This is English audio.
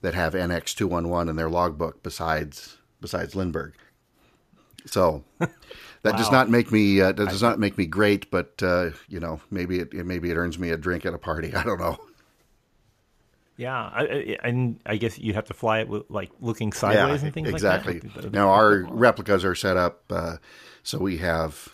that have NX two one one in their logbook besides besides Lindbergh. So that wow. does not make me uh, that does I, not make me great, but uh, you know maybe it maybe it earns me a drink at a party. I don't know. Yeah, I, I, and I guess you have to fly it with, like looking sideways yeah, and things exactly. like that. Exactly. Now our more. replicas are set up. Uh, so we have